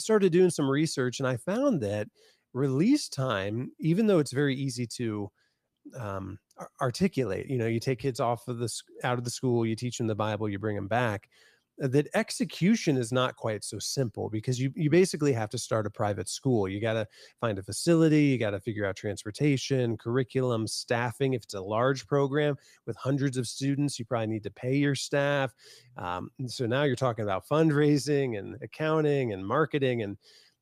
started doing some research and I found that release time even though it's very easy to um, articulate you know you take kids off of this out of the school you teach them the bible you bring them back that execution is not quite so simple because you, you basically have to start a private school you got to find a facility you got to figure out transportation curriculum staffing if it's a large program with hundreds of students you probably need to pay your staff um, so now you're talking about fundraising and accounting and marketing and